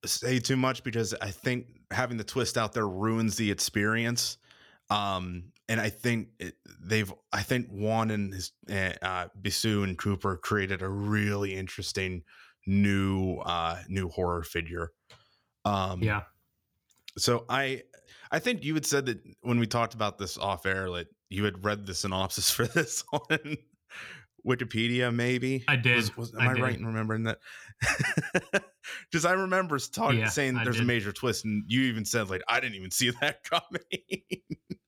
say too much because I think having the twist out there ruins the experience. Um, and I think it, they've, I think Juan and uh, uh, Bisu and Cooper created a really interesting new uh, new horror figure. Um, yeah. So i I think you had said that when we talked about this off air that like you had read the synopsis for this one. wikipedia maybe i did was, was, am i, I did. right in remembering that because i remember talking yeah, saying there's did. a major twist and you even said like i didn't even see that coming